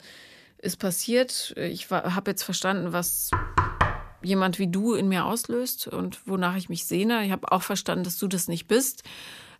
ist passiert. Ich habe jetzt verstanden, was jemand wie du in mir auslöst und wonach ich mich sehne. Ich habe auch verstanden, dass du das nicht bist.